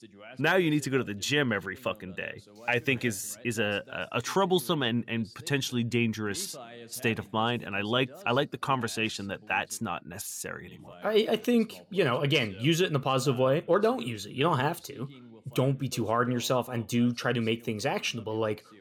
now you need to go to the gym every fucking day, I think is is a, a, a troublesome and, and potentially dangerous state of mind. And I like I like the conversation that that's not necessary anymore. I, I think, you know, again, use it in a positive way or don't use it. You don't have to. Don't be too hard on yourself and do try to make things actionable, like